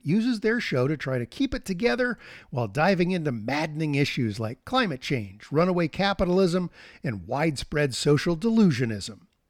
uses their show to try to keep it together while diving into maddening issues like climate change runaway capitalism and widespread social delusionism